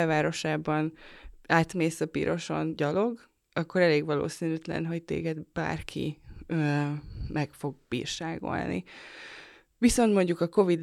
átmész a piroson gyalog, akkor elég valószínűtlen, hogy téged bárki ö, meg fog bírságolni. Viszont mondjuk a Covid